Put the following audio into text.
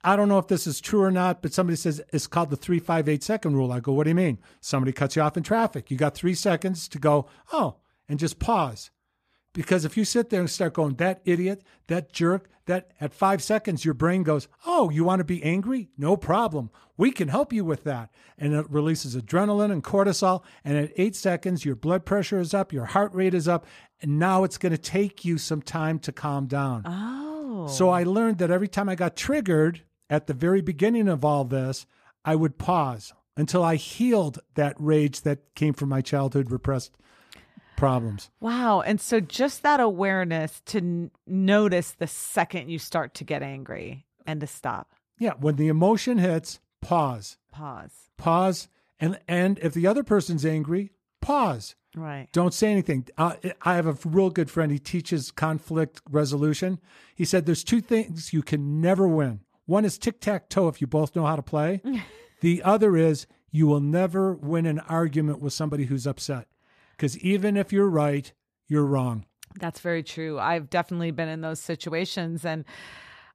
I don't know if this is true or not, but somebody says it's called the three, five, eight second rule. I go, what do you mean? Somebody cuts you off in traffic. You got three seconds to go, oh, and just pause. Because if you sit there and start going, that idiot, that jerk, that at five seconds, your brain goes, oh, you want to be angry? No problem. We can help you with that. And it releases adrenaline and cortisol. And at eight seconds, your blood pressure is up, your heart rate is up. And now it's going to take you some time to calm down. Oh. So I learned that every time I got triggered at the very beginning of all this, I would pause until I healed that rage that came from my childhood repressed. Problems. Wow. And so just that awareness to n- notice the second you start to get angry and to stop. Yeah. When the emotion hits, pause. Pause. Pause. And, and if the other person's angry, pause. Right. Don't say anything. Uh, I have a real good friend. He teaches conflict resolution. He said, There's two things you can never win one is tic tac toe if you both know how to play, the other is you will never win an argument with somebody who's upset because even if you're right you're wrong. that's very true i've definitely been in those situations and